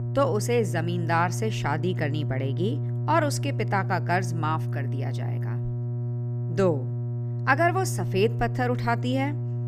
तो उसे जमींदार से शादी करनी पड़ेगी और उसके पिता का कर्ज माफ कर दिया जाएगा दो अगर वो सफ़ेद पत्थर उठाती है